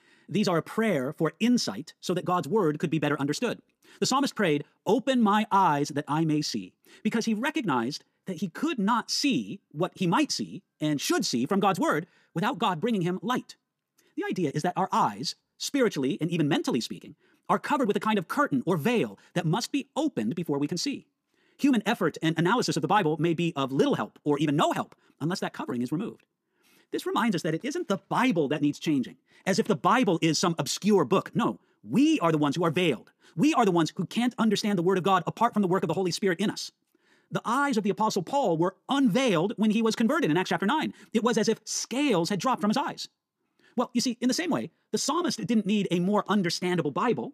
these are a prayer for insight so that God's word could be better understood. The psalmist prayed, Open my eyes that I may see, because he recognized that he could not see what he might see. And should see from God's Word without God bringing him light. The idea is that our eyes, spiritually and even mentally speaking, are covered with a kind of curtain or veil that must be opened before we can see. Human effort and analysis of the Bible may be of little help or even no help unless that covering is removed. This reminds us that it isn't the Bible that needs changing, as if the Bible is some obscure book. No, we are the ones who are veiled. We are the ones who can't understand the Word of God apart from the work of the Holy Spirit in us. The eyes of the Apostle Paul were unveiled when he was converted in Acts chapter 9. It was as if scales had dropped from his eyes. Well, you see, in the same way, the psalmist didn't need a more understandable Bible.